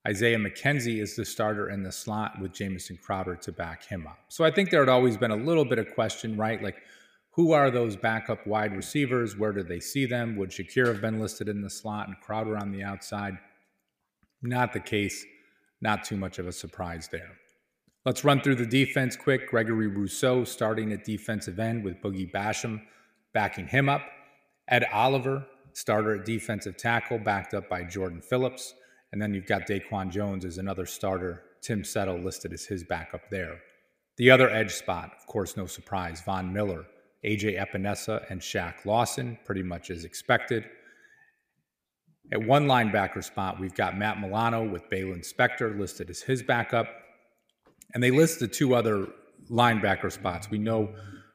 Isaiah McKenzie is the starter in the slot with Jamison Crowder to back him up. So I think there had always been a little bit of question, right? Like, who are those backup wide receivers? Where do they see them? Would Shakir have been listed in the slot and Crowder on the outside? Not the case. Not too much of a surprise there. Let's run through the defense quick. Gregory Rousseau starting at defensive end with Boogie Basham backing him up. Ed Oliver, starter at defensive tackle, backed up by Jordan Phillips. And Then you've got Daquan Jones as another starter, Tim Settle listed as his backup there. The other edge spot, of course, no surprise Von Miller, AJ Epinesa, and Shaq Lawson, pretty much as expected. At one linebacker spot, we've got Matt Milano with Balen Specter listed as his backup. And they list the two other linebacker spots. We know,